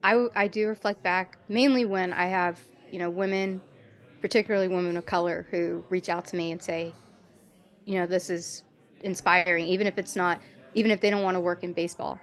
I I do reflect back mainly when I have you know women, particularly women of color, who reach out to me and say, "You know, this is inspiring, even if it's not." even if they don't want to work in baseball